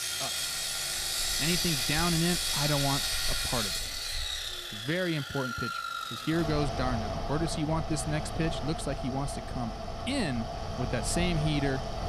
Anything down and in, I don't want a part of it. It's a very important pitch because here goes Darnell. Where does he want this next pitch? Looks like he wants to come in with that same heater.